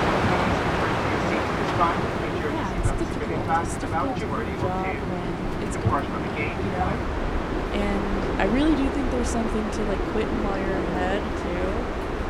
um but yeah it's difficult it's difficult to quit a job when it's going well you know and i really do think there's something to like quit and while you're ahead too